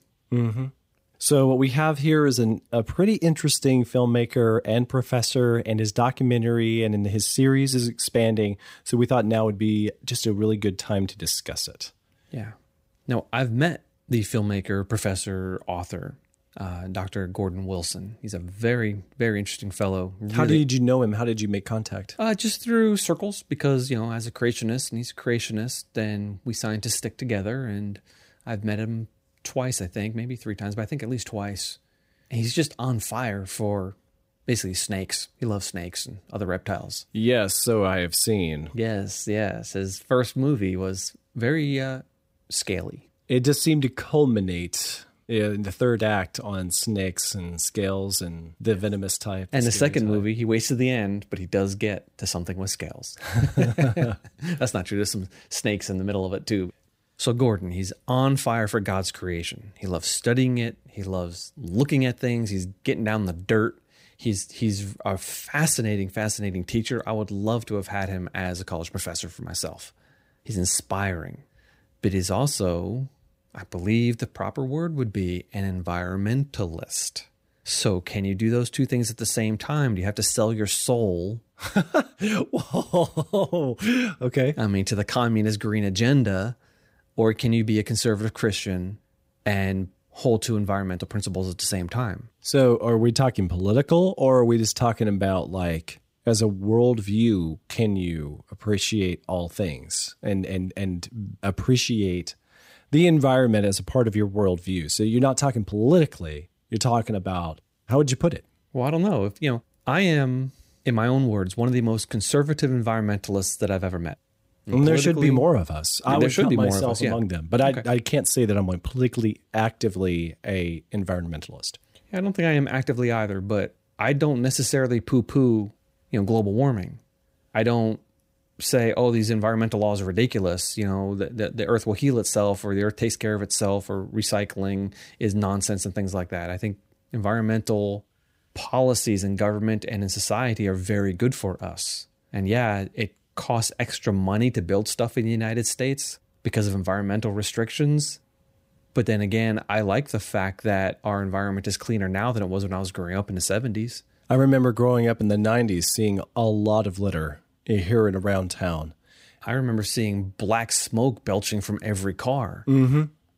Mm hmm. So, what we have here is an, a pretty interesting filmmaker and professor, and his documentary and in his series is expanding. So, we thought now would be just a really good time to discuss it. Yeah. Now, I've met the filmmaker, professor, author, uh, Dr. Gordon Wilson. He's a very, very interesting fellow. Really... How did you know him? How did you make contact? Uh, just through circles, because, you know, as a creationist and he's a creationist, then we scientists stick together, and I've met him. Twice, I think, maybe three times, but I think at least twice. And he's just on fire for, basically, snakes. He loves snakes and other reptiles. Yes, so I have seen. Yes, yes. His first movie was very uh, scaly. It just seemed to culminate in the third act on snakes and scales and the yes. venomous type. And the second type. movie, he wasted the end, but he does get to something with scales. That's not true. There's some snakes in the middle of it, too. So, Gordon, he's on fire for God's creation. He loves studying it. He loves looking at things. He's getting down the dirt. He's, he's a fascinating, fascinating teacher. I would love to have had him as a college professor for myself. He's inspiring, but he's also, I believe, the proper word would be an environmentalist. So, can you do those two things at the same time? Do you have to sell your soul? Whoa. Okay. I mean, to the communist green agenda. Or can you be a conservative Christian and hold to environmental principles at the same time? So are we talking political or are we just talking about like as a worldview, can you appreciate all things and and and appreciate the environment as a part of your worldview? so you're not talking politically, you're talking about how would you put it? Well, I don't know if you know I am in my own words, one of the most conservative environmentalists that I've ever met there should be more of us. I there would count myself yeah. among them, but okay. I, I can't say that I'm like politically actively a environmentalist. I don't think I am actively either, but I don't necessarily poo poo, you know, global warming. I don't say, Oh, these environmental laws are ridiculous. You know, the, the, the earth will heal itself or the earth takes care of itself or recycling is nonsense and things like that. I think environmental policies in government and in society are very good for us. And yeah, it, costs extra money to build stuff in the united states because of environmental restrictions but then again i like the fact that our environment is cleaner now than it was when i was growing up in the 70s i remember growing up in the 90s seeing a lot of litter here and around town i remember seeing black smoke belching from every car mm-hmm.